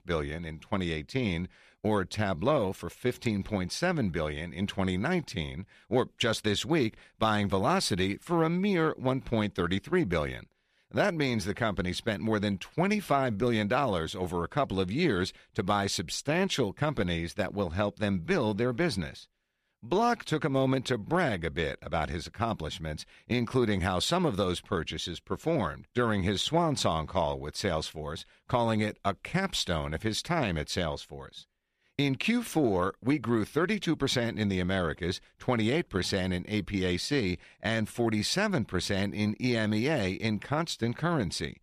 billion in 2018, or tableau for 15.7 billion in 2019, or just this week, buying velocity for a mere 1.33 billion. That means the company spent more than $25 billion over a couple of years to buy substantial companies that will help them build their business. Block took a moment to brag a bit about his accomplishments, including how some of those purchases performed during his swan song call with Salesforce, calling it a capstone of his time at Salesforce. In Q4, we grew 32% in the Americas, 28% in APAC, and 47% in EMEA in constant currency.